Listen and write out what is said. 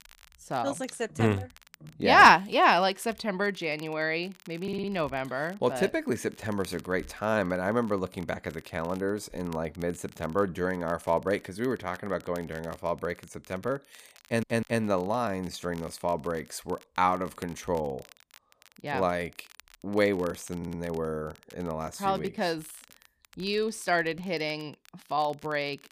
So feels like September. Mm-hmm. Yeah. yeah, yeah, like September, January, maybe November. Well, but. typically September's a great time, and I remember looking back at the calendars in like mid-September during our fall break because we were talking about going during our fall break in September, and the lines during those fall breaks were out of control. Yeah, like way worse than they were in the last probably few weeks. because you started hitting fall break